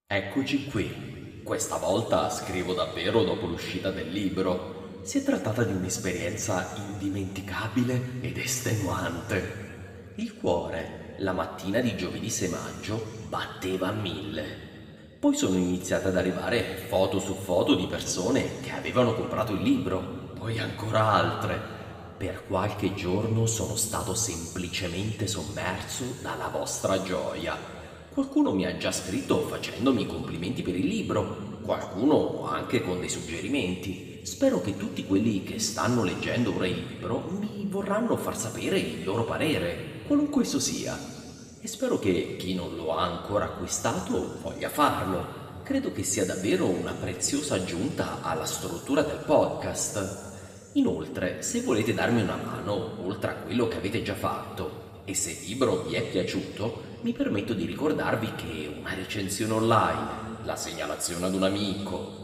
Eccoci qui. Questa volta scrivo davvero dopo l'uscita del libro. Si è trattata di un'esperienza indimenticabile ed estenuante. Il cuore, la mattina di giovedì 6 maggio, batteva a mille. Poi sono iniziate ad arrivare foto su foto di persone che avevano comprato il libro. Poi ancora altre. Per qualche giorno sono stato semplicemente sommerso dalla vostra gioia. Qualcuno mi ha già scritto facendomi complimenti per il libro, qualcuno anche con dei suggerimenti. Spero che tutti quelli che stanno leggendo ora il libro mi vorranno far sapere il loro parere, qualunque esso sia. E spero che chi non lo ha ancora acquistato voglia farlo. Credo che sia davvero una preziosa aggiunta alla struttura del podcast. Inoltre, se volete darmi una mano oltre a quello che avete già fatto, e se il libro vi è piaciuto, mi permetto di ricordarvi che una recensione online, la segnalazione ad un amico,